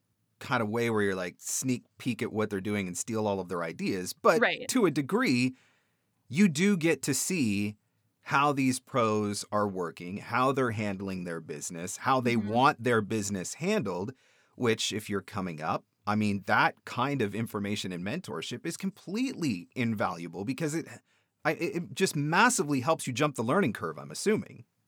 kind of way where you're like sneak peek at what they're doing and steal all of their ideas but right. to a degree you do get to see how these pros are working, how they're handling their business, how they mm-hmm. want their business handled. Which, if you're coming up, I mean, that kind of information and mentorship is completely invaluable because it it just massively helps you jump the learning curve. I'm assuming.